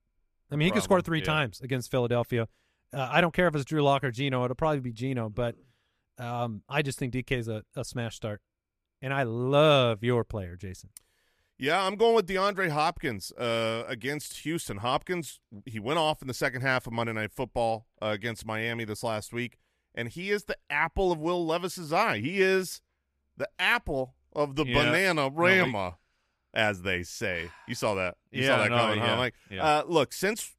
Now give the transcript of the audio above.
i mean he could score three yeah. times against philadelphia uh, i don't care if it's drew lock or gino it'll probably be gino but um i just think DK's is a, a smash start and i love your player jason yeah, I'm going with DeAndre Hopkins uh, against Houston. Hopkins, he went off in the second half of Monday Night Football uh, against Miami this last week, and he is the apple of Will Levis's eye. He is the apple of the yes. banana rama, no, we- as they say. You saw that. You yeah, saw that like, no, yeah, huh, yeah. uh, Look, since